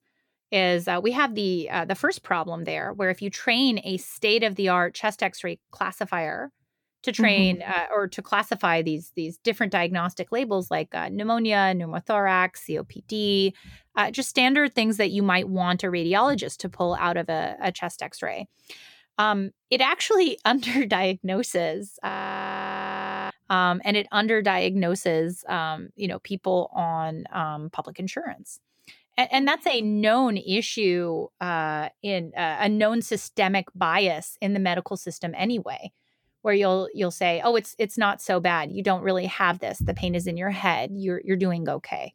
is uh, we have the uh, the first problem there where if you train a state of the art chest x-ray classifier to train mm-hmm. uh, or to classify these these different diagnostic labels like uh, pneumonia, pneumothorax, COPD, uh, just standard things that you might want a radiologist to pull out of a, a chest X ray. Um, it actually underdiagnoses uh, um, and it underdiagnoses um, you know people on um, public insurance, and, and that's a known issue uh, in uh, a known systemic bias in the medical system anyway where you'll you'll say oh it's it's not so bad you don't really have this the pain is in your head you're you're doing okay